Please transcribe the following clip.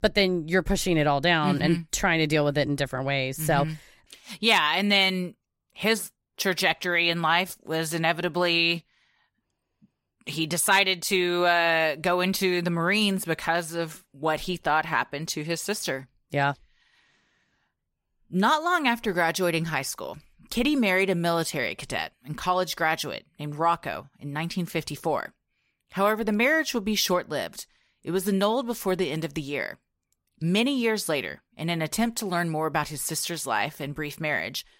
but then you're pushing it all down mm-hmm. and trying to deal with it in different ways mm-hmm. so yeah, and then his trajectory in life was inevitably he decided to uh, go into the Marines because of what he thought happened to his sister. Yeah. Not long after graduating high school, Kitty married a military cadet and college graduate named Rocco in 1954. However, the marriage would be short lived, it was annulled before the end of the year many years later in an attempt to learn more about his sister's life and brief marriage